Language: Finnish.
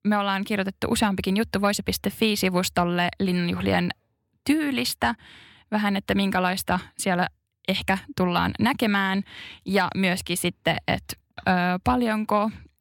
me ollaan kirjoitettu useampikin juttu voice.fi-sivustolle Linnanjuhlien tyylistä. Vähän, että minkälaista siellä ehkä tullaan näkemään. Ja myöskin sitten, että paljonko